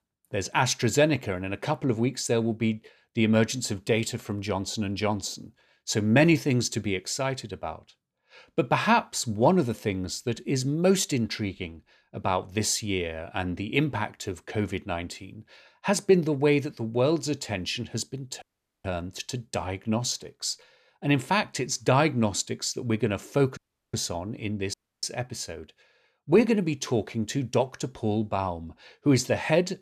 there's astrazeneca and in a couple of weeks there will be the emergence of data from johnson and johnson so many things to be excited about but perhaps one of the things that is most intriguing about this year and the impact of COVID-19 has been the way that the world's attention has been turned to diagnostics. And in fact, it's diagnostics that we're going to focus on in this episode. We're going to be talking to Dr. Paul Baum, who is the head